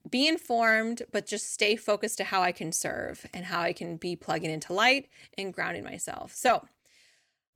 be informed but just stay focused to how i can serve and how i can be plugging into light and grounding myself so